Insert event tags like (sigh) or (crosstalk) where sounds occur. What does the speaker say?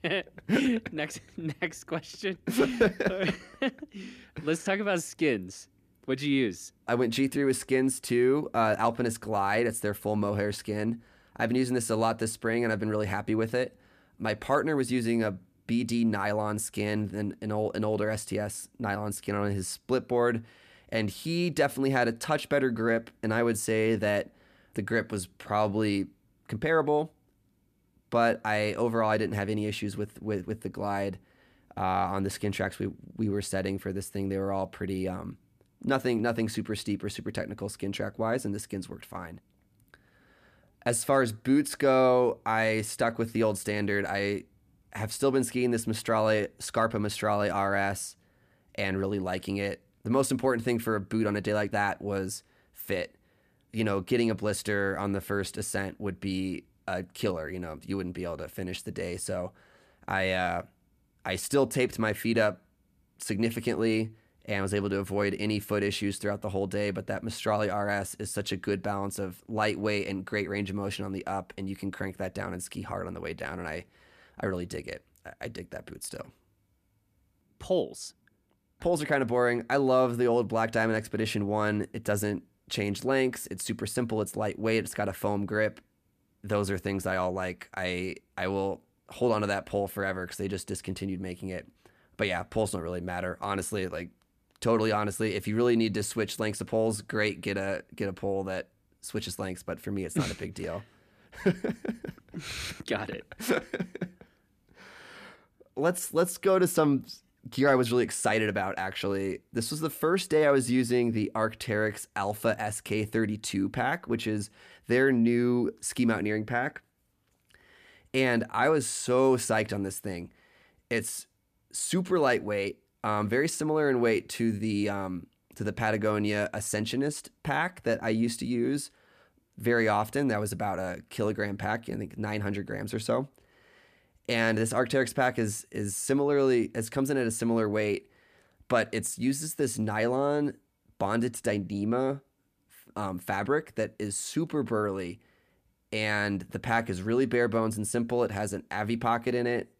(laughs) next next question (laughs) let's talk about skins what'd you use i went g3 with skins too uh, alpinus glide it's their full mohair skin i've been using this a lot this spring and i've been really happy with it my partner was using a bd nylon skin an, an, old, an older sts nylon skin on his split board and he definitely had a touch better grip and i would say that the grip was probably comparable but I overall i didn't have any issues with with, with the glide uh, on the skin tracks we, we were setting for this thing they were all pretty um, nothing, nothing super steep or super technical skin track wise and the skins worked fine as far as boots go i stuck with the old standard i have still been skiing this mistrale scarpa mistrale rs and really liking it the most important thing for a boot on a day like that was fit you know getting a blister on the first ascent would be a killer you know you wouldn't be able to finish the day so i uh i still taped my feet up significantly and was able to avoid any foot issues throughout the whole day but that mistrali rs is such a good balance of lightweight and great range of motion on the up and you can crank that down and ski hard on the way down and i i really dig it i dig that boot still poles poles are kind of boring i love the old black diamond expedition one it doesn't change lengths it's super simple it's lightweight it's got a foam grip those are things I all like. I I will hold on to that poll forever because they just discontinued making it. But yeah, polls don't really matter. Honestly, like totally honestly. If you really need to switch lengths of polls, great. Get a get a poll that switches lengths, but for me it's not (laughs) a big deal. (laughs) Got it. (laughs) let's let's go to some Gear I was really excited about. Actually, this was the first day I was using the Arc'teryx Alpha SK32 pack, which is their new ski mountaineering pack, and I was so psyched on this thing. It's super lightweight, um, very similar in weight to the um, to the Patagonia Ascensionist pack that I used to use very often. That was about a kilogram pack, I think nine hundred grams or so. And this Arc'teryx pack is is similarly, it comes in at a similar weight, but it uses this nylon bonded to Dyneema um, fabric that is super burly, and the pack is really bare bones and simple. It has an avy pocket in it,